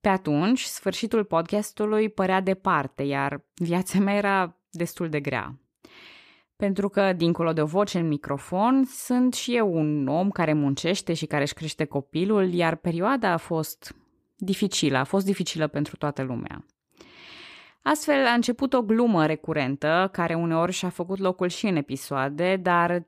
Pe atunci, sfârșitul podcastului părea departe, iar viața mea era destul de grea. Pentru că, dincolo de o voce în microfon, sunt și eu un om care muncește și care își crește copilul, iar perioada a fost dificilă, a fost dificilă pentru toată lumea. Astfel a început o glumă recurentă, care uneori și-a făcut locul și în episoade, dar